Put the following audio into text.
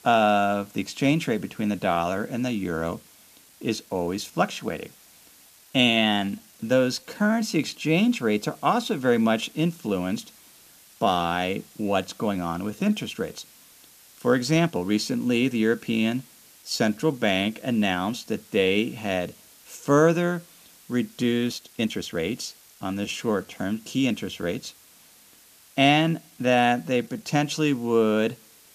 of the exchange rate between the dollar and the euro is always fluctuating. And those currency exchange rates are also very much influenced by what's going on with interest rates. For example, recently the European Central Bank announced that they had further. Reduced interest rates on the short term, key interest rates, and that they potentially would